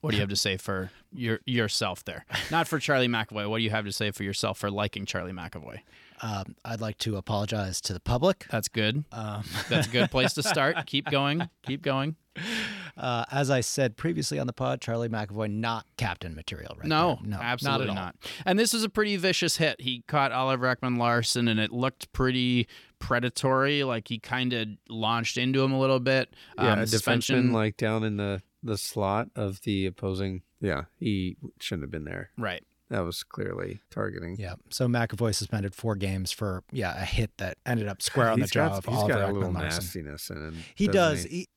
What do you have to say for your yourself there? Not for Charlie McAvoy. What do you have to say for yourself for liking Charlie McAvoy? Um, I'd like to apologize to the public. That's good. Um. That's a good place to start. Keep going. Keep going. Uh, as i said previously on the pod charlie mcavoy not captain material right no there. no absolutely not, not and this was a pretty vicious hit he caught Oliver reckman larson and it looked pretty predatory like he kind of launched into him a little bit um, yeah, defense like down in the, the slot of the opposing yeah he shouldn't have been there right that was clearly targeting yeah so mcavoy suspended four games for yeah a hit that ended up square on he's the job he's Oliver got a Ackerman little Larson. nastiness and he does he,